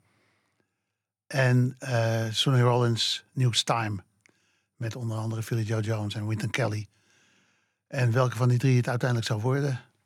En uh, Sonny Rollins' Newt's Time... met onder andere Philly Joe Jones en Winton Kelly. En welke van die drie het uiteindelijk zou worden...